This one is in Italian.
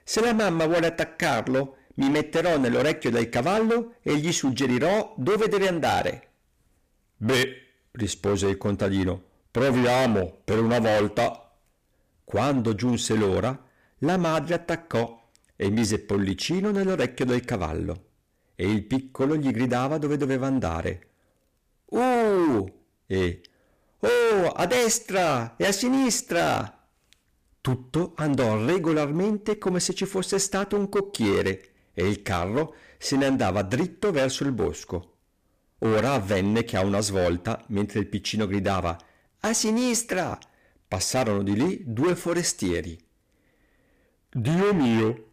se la mamma vuole attaccarlo mi metterò nell'orecchio del cavallo e gli suggerirò dove deve andare beh rispose il contadino proviamo per una volta quando giunse l'ora la madre attaccò e mise pollicino nell'orecchio del cavallo, e il piccolo gli gridava dove doveva andare. Uh! e Oh! a destra! e a sinistra! Tutto andò regolarmente come se ci fosse stato un cocchiere, e il carro se ne andava dritto verso il bosco. Ora avvenne che a una svolta, mentre il piccino gridava a sinistra! passarono di lì due forestieri. Dio mio,